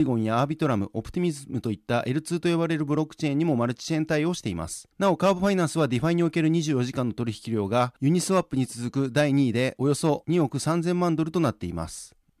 ゴンやアービトラムオプティミズムといった L2 と呼ばれるブロックチェーンにもマルチ,チェーン対応しています。なおカーブファイナンスは DeFi における24時間の取引量が Uniswap に続く第2位でおよそ2億3,000万ドルとなっています。